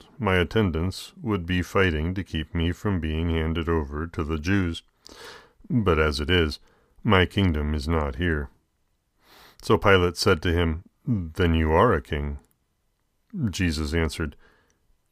my attendants would be fighting to keep me from being handed over to the Jews. But as it is, my kingdom is not here. So Pilate said to him, Then you are a king. Jesus answered,